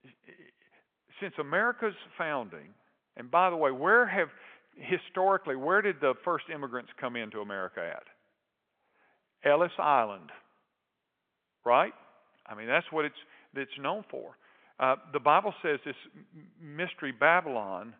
since America's founding, and by the way, where have historically, where did the first immigrants come into America at? Ellis Island, right? I mean, that's what it's, it's known for. Uh, the Bible says this mystery Babylon